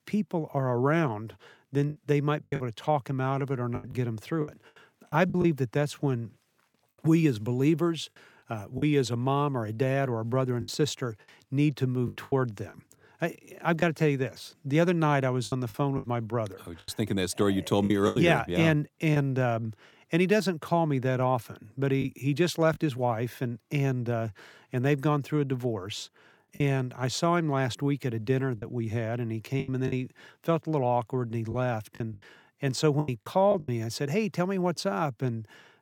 people are around, then they might be able to talk them out of it or not get them through it. I believe that that's when we as believers, uh, we as a mom or a dad or a brother and sister need to move toward them. I, I've got to tell you this. The other night I was on the phone with my brother. I was just thinking that story you told me earlier. Yeah. yeah. And, and, um, and he doesn't call me that often, but he, he just left his wife and and, uh, and they've gone through a divorce. And I saw him last week at a dinner that we had and he came and then he felt a little awkward and he left. And and so when he called me, I said, Hey, tell me what's up. And